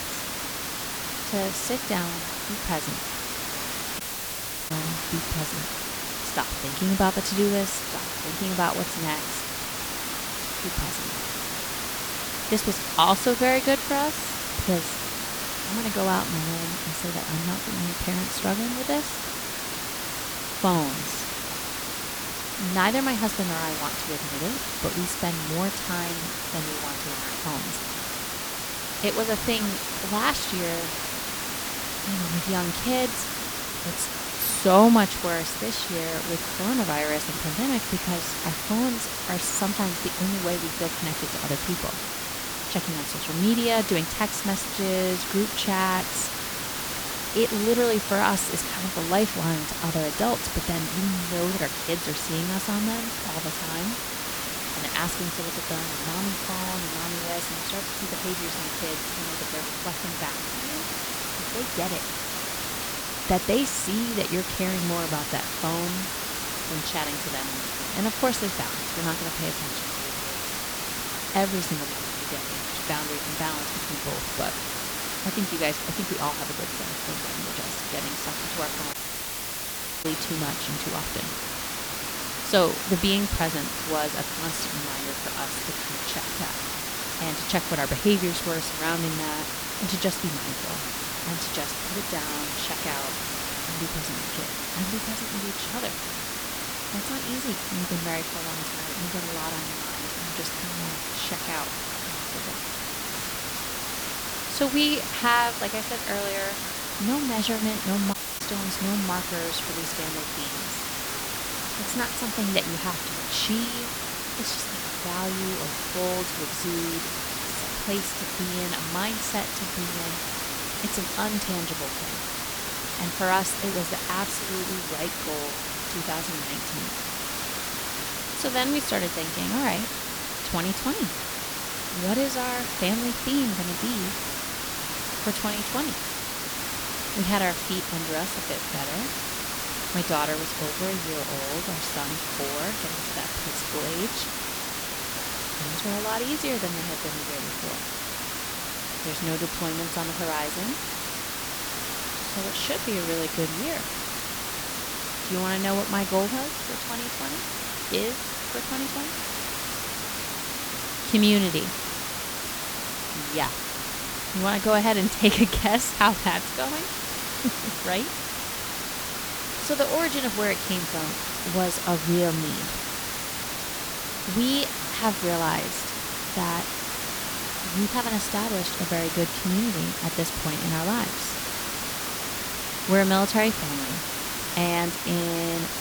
to sit down, be present, meal, be present. Stop thinking about the to-do list, stop thinking about what's next, be present. This was also very good for us because I'm gonna go out on a limb and say that I'm not the only parent struggling with this. Phones. Neither my husband nor I want to admit it, but we spend more time. Than we want to on our phones. It was a thing last year, you know, with young kids. It's so much worse this year with coronavirus and pandemic because our phones are sometimes the only way we feel connected to other people. Checking on social media, doing text messages, group chats. It literally, for us, is kind of the lifeline to other adults. But then we know that our kids are seeing us on them all the time. And they're asking to look at them and mommy phone and mommy this. And you start to see behaviors in the kids, you know, that they're reflecting back to you, that they get it, that they see that you're caring more about that phone than chatting to them in the moment. And of course, there's balance. We're not going to pay attention to the kids every single moment of the day. And there's boundaries and balance between both. But I think you guys, I think we all have a good sense of when we're just getting sucked into our phones easily, too much, and too often. So the being present was a constant reminder for us to kind of check that and to check what our behaviors were surrounding that and to just be mindful and to just put it down, check out and be present with the kids and be present with each other. That's not easy when you've been married for a long time and you got a lot on your mind and you just kind of want to check out at the end of the day. So we have like I said earlier, no measurement, no milestones, no markers for these family themes. It's not something that you have to achieve. It's just like a value or a goal to exude. It's a place to be in, a mindset to be in. It's an untangible thing. And for us, it was the absolutely right goal for 2019. So then we started thinking all right, 2020, what is our family theme going to be for 2020? We had our feet under us a bit better. My daughter was over a year old, our son, four, getting to that preschool age. Things were a lot easier than they had been the year before. There's no deployments on the horizon. So it should be a really good year. Do you want to know what my goal was for 2020? Is for 2020? Community. Yeah. You want to go ahead and take a guess how that's going? right? So, the origin of where it came from was a real need. We have realized that we haven't established a very good community at this point in our lives. We're a military family, and in